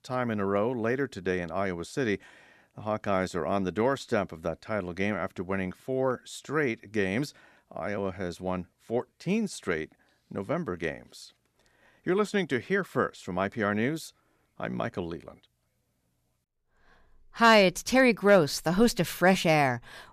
time in a row later today in Iowa City. The Hawkeyes are on the doorstep of that title game after winning four straight games. Iowa has won 14 straight November games. You're listening to Hear First from IPR News. I'm Michael Leland. Hi, it's Terry Gross, the host of Fresh Air.